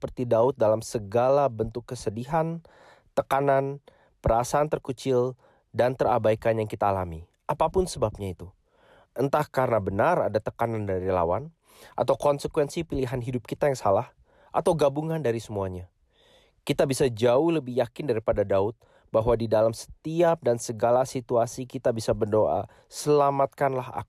Daud dalam segala bentuk kesedihan, tekanan, perasaan terkucil, dan terabaikan yang kita alami. Apapun sebabnya itu, entah karena benar ada tekanan dari lawan atau konsekuensi pilihan hidup kita yang salah, atau gabungan dari semuanya. Kita bisa jauh lebih yakin daripada Daud bahwa di dalam setiap dan segala situasi kita bisa berdoa, Selamatkanlah